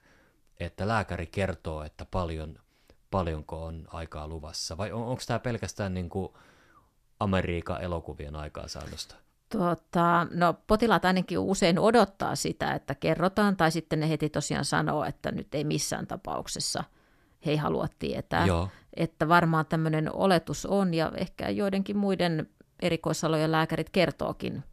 lääkäri kertoo, että paljon, paljonko on aikaa luvassa. Vai on, onko tämä pelkästään niin Amerikan elokuvien aikaa tuota, no Potilaat ainakin usein odottaa sitä, että kerrotaan, tai sitten ne heti tosiaan sanoo, että nyt ei missään tapauksessa he halua tietää. Että varmaan tämmöinen oletus on ja ehkä joidenkin muiden erikoisalojen lääkärit kertookin